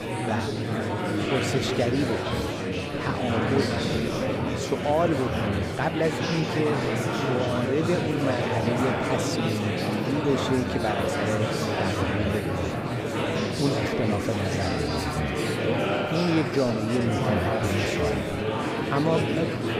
و پرسشگری بکنه تعامل بکنه سوال بکنه قبل از اینکه وارد اون مرحله تصمیم گیری بشه که بر اثر در واقع اون اختلاف نظر به وجود اومده این یک جامعه متمدن و سالمه اما